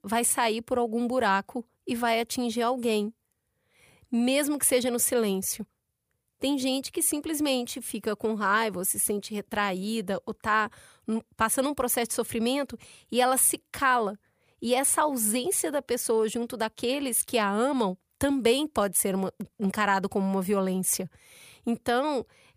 vai sair por algum buraco e vai atingir alguém mesmo que seja no silêncio. Tem gente que simplesmente fica com raiva, ou se sente retraída ou tá passando um processo de sofrimento e ela se cala. E essa ausência da pessoa junto daqueles que a amam também pode ser encarado como uma violência. Então,